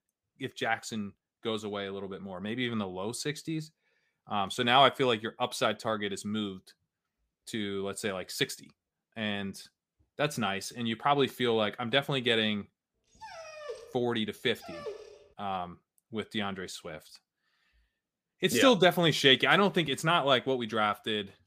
if Jackson goes away a little bit more. Maybe even the low 60s um, so now I feel like your upside target has moved to let's say like sixty, and that's nice. And you probably feel like I'm definitely getting forty to fifty um, with DeAndre Swift. It's yeah. still definitely shaky. I don't think it's not like what we drafted,